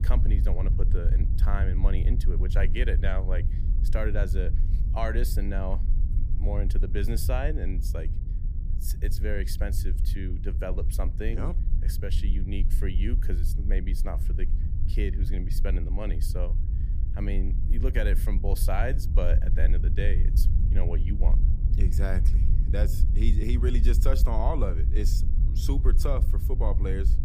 Companies don't want to put the time and money into it, which I get it now. Like started as a artist and now more into the business side, and it's like it's, it's very expensive to develop something, yep. especially unique for you because it's maybe it's not for the kid who's going to be spending the money. So, I mean, you look at it from both sides, but at the end of the day, it's you know what you want. Exactly. That's he. He really just touched on all of it. It's super tough for football players.